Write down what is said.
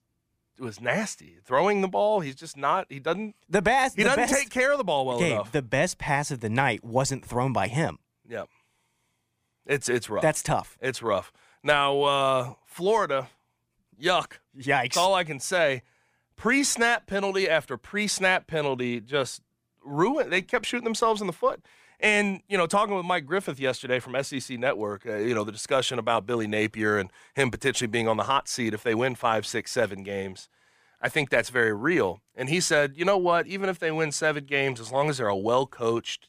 it was nasty throwing the ball. He's just not. He doesn't the best. He the doesn't best, take care of the ball well okay, enough. The best pass of the night wasn't thrown by him. Yep. It's, it's rough. That's tough. It's rough. Now, uh, Florida, yuck. Yikes. That's all I can say. Pre snap penalty after pre snap penalty just ruined. They kept shooting themselves in the foot. And, you know, talking with Mike Griffith yesterday from SEC Network, uh, you know, the discussion about Billy Napier and him potentially being on the hot seat if they win five, six, seven games, I think that's very real. And he said, you know what? Even if they win seven games, as long as they're a well coached